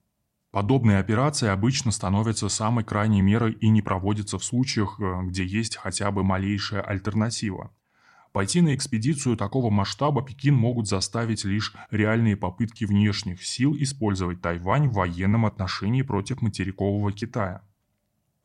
Подобные операции обычно становятся самой крайней мерой и не проводятся в случаях, где есть хотя бы малейшая альтернатива. Пойти на экспедицию такого масштаба Пекин могут заставить лишь реальные попытки внешних сил использовать Тайвань в военном отношении против материкового Китая.